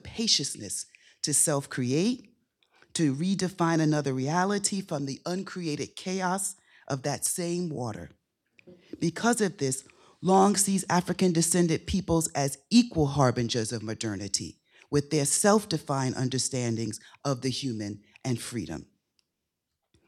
to self create, to redefine another reality from the uncreated chaos of that same water. Because of this, Long sees African descended peoples as equal harbingers of modernity with their self defined understandings of the human and freedom.